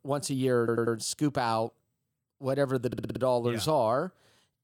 once a year and scoop out whatever the dollars yeah. are